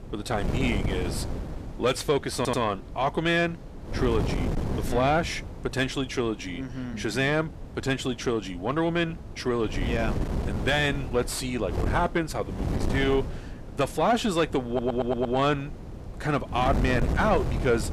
for the time being, is let's focus on Aquaman trilogy, mm-hmm. The Flash potentially trilogy mm-hmm. shazam mm-hmm. potentially trilogy wonder woman trilogy yeah and then let's see like what happens how the movies do the flash is like the one kind of odd man out because